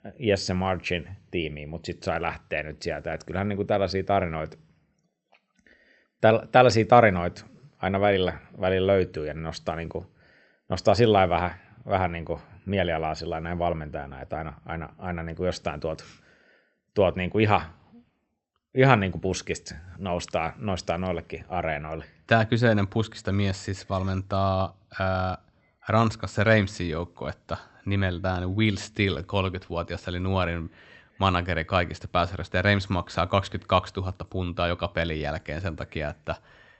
Jesse tiimiin, mutta sitten sai lähteä nyt sieltä. Että kyllähän niin kuin tällaisia tarinoita, tel- tällaisia tarinoita aina välillä, välillä löytyy ja ne nostaa, niin kuin, nostaa sillä vähän, vähän niinku mielialaa sillä tavalla näin valmentajana, että aina, aina, aina niinku jostain tuot Tuot, niinku, ihan, ihan niin kuin puskista noistaa noillekin areenoille. Tämä kyseinen puskista mies siis valmentaa ää, Ranskassa Reimsin joukko, että nimeltään Will Steel 30-vuotias, eli nuorin manageri kaikista pääsarjoista, ja Reims maksaa 22 000 puntaa joka pelin jälkeen sen takia, että